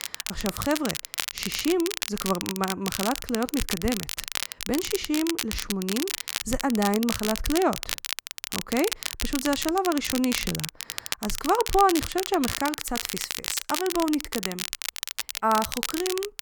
חבר'ה, 60 זה כבר מחלת כליות מתקדמת. בין 60 ל-80 זה עדיין מחלת כליות. אוקיי? Okay? פשוט זה השלב הראשוני שלה. אז כבר פה אני חושבת שהמחקר קצת פספס, אבל בואו נתקדם. החוקרים,